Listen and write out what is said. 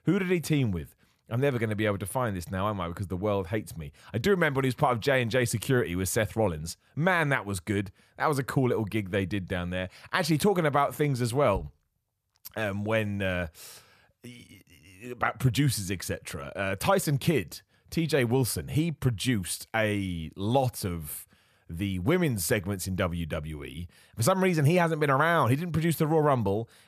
Who did he team with? I'm never going to be able to find this now, am I? Because the world hates me. I do remember when he was part of J and J Security with Seth Rollins. Man, that was good. That was a cool little gig they did down there. Actually, talking about things as well, um, when uh about producers, etc. Uh, Tyson Kidd. TJ Wilson, he produced a lot of the women's segments in WWE. For some reason, he hasn't been around. He didn't produce the Raw Rumble,